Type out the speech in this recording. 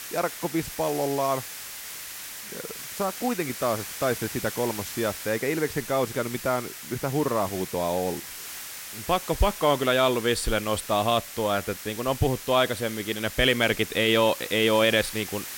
Jarkko Vis-pallollaan saa kuitenkin taas, että sitä sitä sijasta. eikä Ilveksen kausikaan mitään yhtä hurraa huutoa ollut. Pakko, pakko on kyllä Jallu Vissille nostaa hattua, että, että niin kuin on puhuttu aikaisemminkin, niin ne pelimerkit ei ole, ei ole edes niin kuin,